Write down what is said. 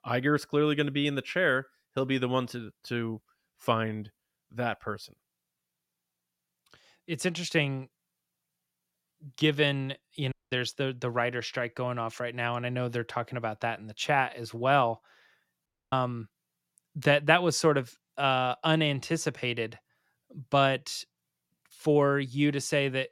Iger is clearly going to be in the chair. He'll be the one to, to find that person. It's interesting, given you know, there's the the writer strike going off right now, and I know they're talking about that in the chat as well. Um, that that was sort of uh, unanticipated, but for you to say that